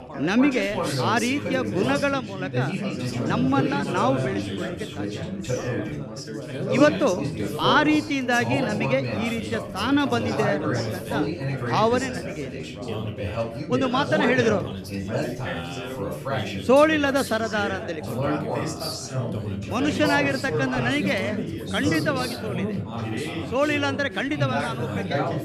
ನಮಗೆ ಆ ರೀತಿಯ ಗುಣಗಳ ಮೂಲಕ ನಮ್ಮನ್ನು ನಾವು ಬೆಳೆಸಿಕೊಳ್ಳಲಿಕ್ಕೆ ಸಾಧ್ಯ ಆಗ್ತದೆ ಇವತ್ತು ಆ ರೀತಿಯಿಂದಾಗಿ ನಮಗೆ ಈ ರೀತಿಯ ಸ್ಥಾನ ಬಂದಿದೆ ಅನ್ನತಕ್ಕಂಥ ಭಾವನೆ ನನಗೆ ಇದೆ ಒಂದು ಮಾತನ್ನು ಹೇಳಿದರು ಅವರು ಸೋಳಿಲ್ಲದ ಸರದಾರ ಅಂದಿಕೊಂಡು ಮನುಷ್ಯನಾಗಿರ್ತಕ್ಕಂಥ ನನಗೆ ಖಂಡಿತವಾಗಿ ಸೋಲಿದೆ ಸೋಳಿಲ್ಲ ಅಂದರೆ ಖಂಡಿತವಾಗಿ ನಾನು ಒಪ್ಪಲಿಕ್ಕೆ